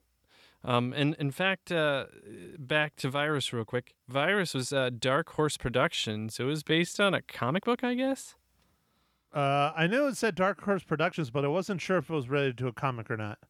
Um, and in fact, uh, back to Virus real quick. Virus was uh, Dark Horse Productions. It was based on a comic book, I guess. Uh, I know it said Dark Horse Productions, but I wasn't sure if it was related to a comic or not.